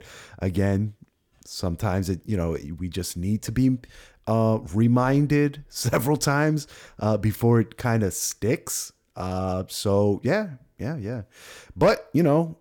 again sometimes it you know we just need to be uh, reminded several times uh, before it kind of sticks. Uh, so yeah, yeah, yeah, but you know,